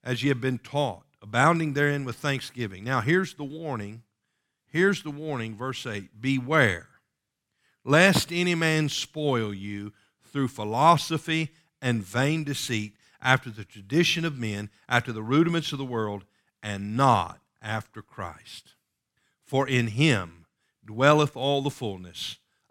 as ye have been taught, abounding therein with thanksgiving. Now here's the warning. Here's the warning, verse 8. Beware, lest any man spoil you through philosophy and vain deceit, after the tradition of men, after the rudiments of the world. And not after Christ. For in Him dwelleth all the fullness